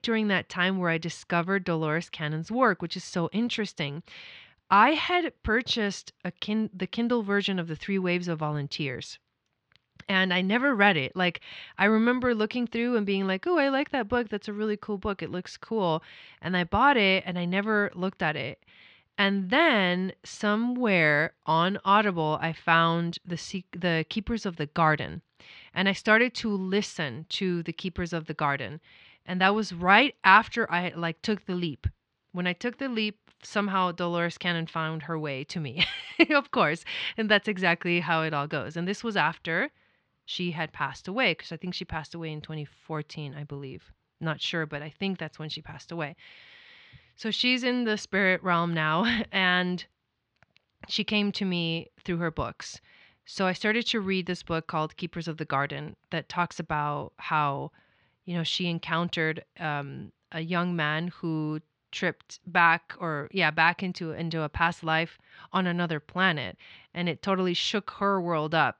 during that time where I discovered Dolores Cannon's work, which is so interesting. I had purchased a Kindle, the Kindle version of The Three Waves of Volunteers. And I never read it. Like I remember looking through and being like, "Oh, I like that book. That's a really cool book. It looks cool." And I bought it and I never looked at it. And then somewhere on Audible I found The the Keepers of the Garden. And I started to listen to The Keepers of the Garden. And that was right after I like took the leap. When I took the leap, somehow dolores cannon found her way to me of course and that's exactly how it all goes and this was after she had passed away because i think she passed away in 2014 i believe not sure but i think that's when she passed away so she's in the spirit realm now and she came to me through her books so i started to read this book called keepers of the garden that talks about how you know she encountered um, a young man who tripped back or yeah back into into a past life on another planet and it totally shook her world up